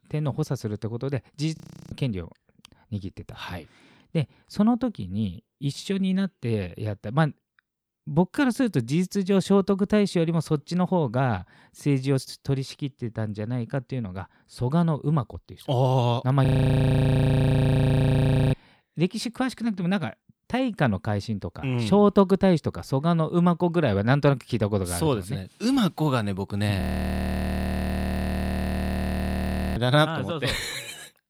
皇を補佐するということで、事実の権利を握ってた、はい。で、その時に一緒になってやった。まあ僕からすると事実上聖徳太子よりもそっちの方が政治を取り仕切ってたんじゃないかっていうのが蘇我の馬子っていう人名前歴史詳しくなくてもなんか大化の改新とか、うん、聖徳太子とか蘇我の馬子ぐらいはなんとなく聞いたことがあるう、ね、そうですね馬子がね僕ね前だなと思ってそうそう。